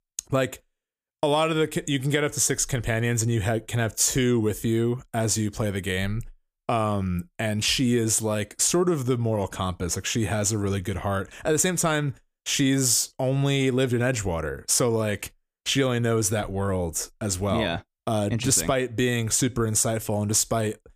like a lot of the. You can get up to six companions, and you ha- can have two with you as you play the game. Um and she is like sort of the moral compass, like she has a really good heart at the same time she's only lived in edgewater, so like she only knows that world as well yeah uh despite being super insightful and despite